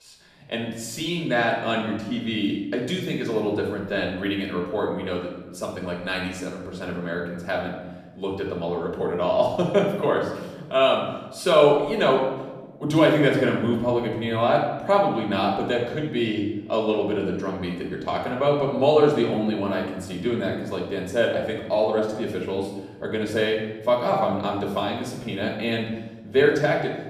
And seeing that on your TV, I do think is a little different than reading it in a report. And we know that something like 97% of Americans haven't looked at the Mueller report at all, of course. Um, So, you know do i think that's going to move public opinion a lot probably not but that could be a little bit of the drumbeat that you're talking about but Mueller's the only one i can see doing that because like dan said i think all the rest of the officials are going to say fuck off I'm, I'm defying a subpoena and their tactic